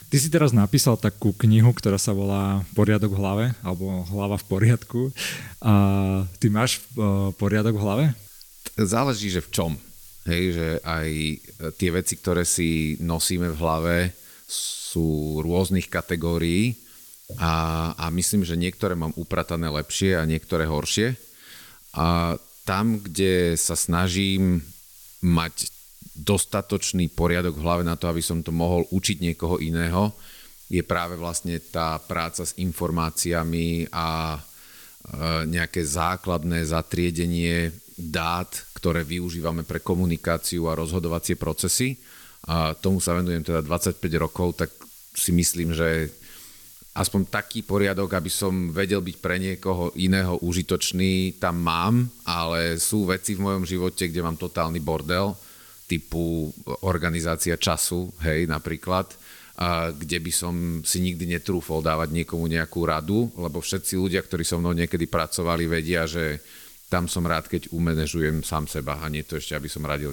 Ty si teraz napísal takú knihu, ktorá sa volá Poriadok v hlave, alebo Hlava v poriadku. A ty máš poriadok v hlave? Záleží, že v čom. Hej, že aj tie veci, ktoré si nosíme v hlave, sú rôznych kategórií. A, a myslím, že niektoré mám upratané lepšie a niektoré horšie. A tam, kde sa snažím mať dostatočný poriadok, v hlave na to, aby som to mohol učiť niekoho iného, je práve vlastne tá práca s informáciami a nejaké základné zatriedenie dát, ktoré využívame pre komunikáciu a rozhodovacie procesy. A tomu sa venujem teda 25 rokov, tak si myslím, že Aspoň taký poriadok, aby som vedel byť pre niekoho iného užitočný, tam mám, ale sú veci v mojom živote, kde mám totálny bordel, typu organizácia času, hej napríklad, a kde by som si nikdy netrúfal dávať niekomu nejakú radu, lebo všetci ľudia, ktorí so mnou niekedy pracovali, vedia, že tam som rád, keď umenežujem sám seba a nie to ešte, aby som radil